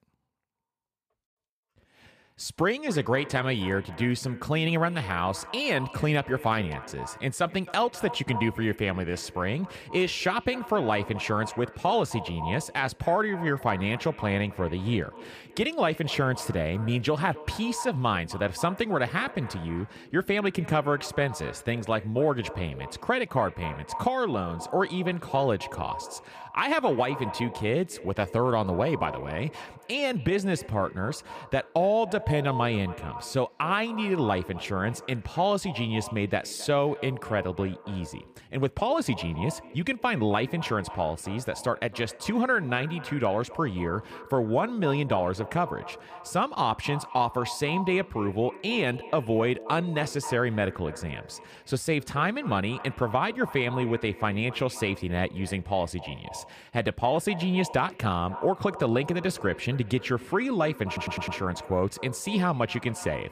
Spring is a great time of year to do some cleaning around the house and clean up your finances. And something else that you can do for your family this spring is shopping for life insurance with Policy Genius as part of your financial planning for the year. Getting life insurance today means you'll have peace of mind so that if something were to happen to you, your family can cover expenses, things like mortgage payments, credit card payments, car loans, or even college costs. I have a wife and two kids, with a third on the way, by the way, and business partners that all depend. Depend on my income. So I needed life insurance, and Policy Genius made that so incredibly easy. And with Policy Genius, you can find life insurance policies that start at just $292 per year for $1 million of coverage. Some options offer same day approval and avoid unnecessary medical exams. So save time and money and provide your family with a financial safety net using Policy Genius. Head to policygenius.com or click the link in the description to get your free life insurance quotes and see how. Much you can